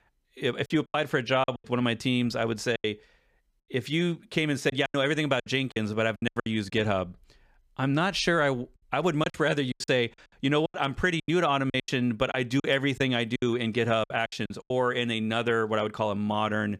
if you applied for a job with one of my teams, I would say, if you came and said, yeah, I know everything about Jenkins, but I've never used GitHub, I'm not sure I. W- I would much rather you say, you know what? I'm pretty new to automation, but I do everything I do in GitHub Actions or in another what I would call a modern